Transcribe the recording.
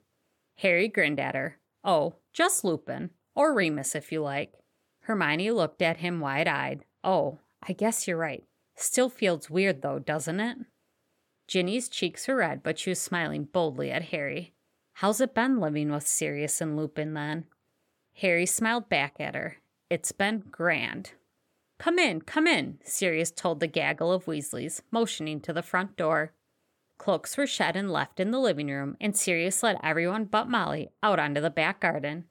Harry grinned at her. Oh, just Lupin. Or Remus, if you like. Hermione looked at him wide eyed. Oh, I guess you're right. Still feels weird, though, doesn't it? Ginny's cheeks were red, but she was smiling boldly at Harry. How's it been living with Sirius and Lupin then? Harry smiled back at her. It's been grand. Come in, come in, Sirius told the gaggle of Weasleys, motioning to the front door. Cloaks were shed and left in the living room, and Sirius led everyone but Molly out onto the back garden,